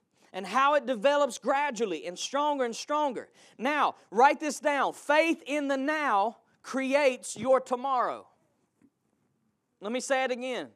And how it develops gradually and stronger and stronger. Now, write this down. Faith in the now creates your tomorrow. Let me say it again.